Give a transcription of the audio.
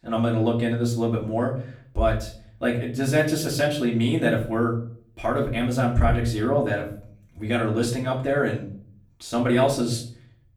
and i'm going to look into this a little bit more but like does that just essentially mean that if we're part of amazon project zero that if we got our listing up there and somebody else is